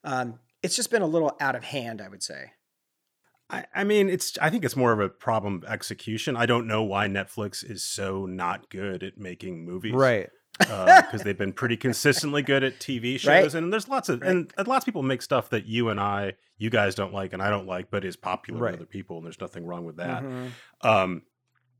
it's just been a little out of hand. I would say. I, I mean, it's. I think it's more of a problem execution. I don't know why Netflix is so not good at making movies. Right because uh, they've been pretty consistently good at tv shows right? and there's lots of right. and, and lots of people make stuff that you and i you guys don't like and i don't like but is popular right. with other people and there's nothing wrong with that mm-hmm. um,